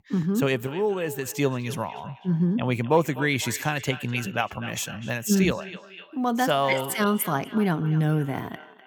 So if the rule is that stealing is wrong, mm-hmm. and we can both agree she's kind of taking these without permission, then it's stealing. Mm-hmm. Well, that so, sounds like we don't know that.